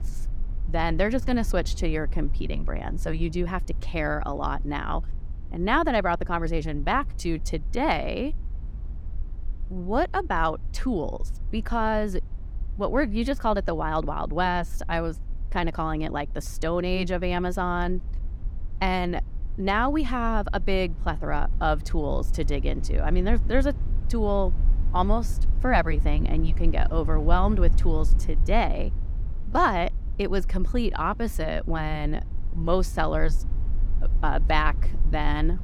then they're just going to switch to your competing brand. So you do have to care a lot now. And now that I brought the conversation back to today, what about tools? Because what we're you just called it the wild wild west? I was kind of calling it like the Stone Age of Amazon, and now we have a big plethora of tools to dig into. I mean, there's there's a tool almost for everything, and you can get overwhelmed with tools today. But it was complete opposite when most sellers uh, back then,